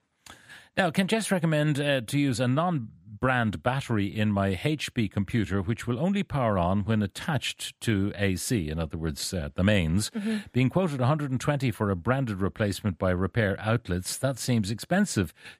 now, can Jess recommend uh, to use a non-brand battery in my HP computer, which will only power on when attached to AC, in other words, uh, the mains, mm-hmm. being quoted 120 for a branded replacement by repair outlets? That seems expensive.